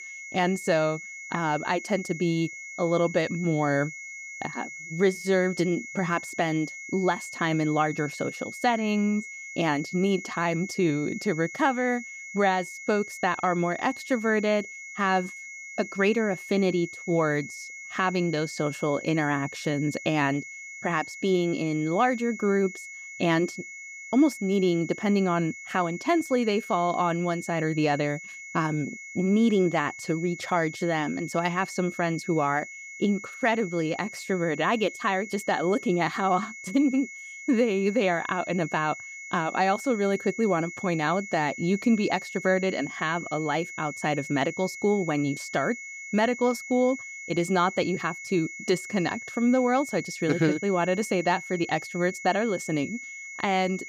and so um, i tend to be a little bit more uh, reserved and perhaps spend less time in larger social settings and need time to to recover whereas folks that are more extroverted have a greater affinity towards having those social interactions and perhaps being in larger groups and Almost needing, depending on how intensely they fall on one side or the other, um, needing that to recharge them. And so, I have some friends who are incredibly extroverted. I get tired just at looking at how often they they are out and about. Uh, I also really quickly want to point out that you can be extroverted and have a life outside of medical school. When you start medical school, it is not that you have to disconnect from the world. So, I just really quickly wanted to say that for the extroverts that are listening and